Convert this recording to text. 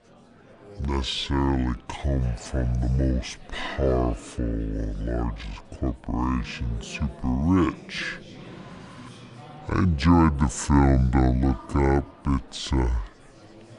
necessarily come from the most powerful, largest corporation, super rich. I enjoyed the film. Don't Look Up! It's uh,